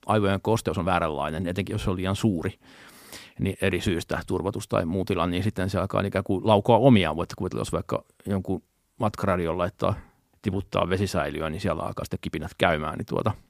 aivojen kosteus on vääränlainen, niin etenkin jos se on liian suuri, niin eri syistä, turvatus tai muu niin sitten se alkaa ikään kuin laukoa omiaan. Voitte kuvitella, jos vaikka jonkun matkaradion laittaa tiputtaa vesisäiliöä, niin siellä alkaa sitten kipinät käymään. Niin tuota,